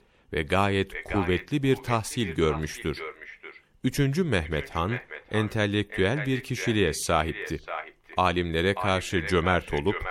ve gayet kuvvetli bir tahsil görmüştür. Üçüncü Mehmet Han, entelektüel bir kişiliğe sahipti. Alimlere karşı cömert olup,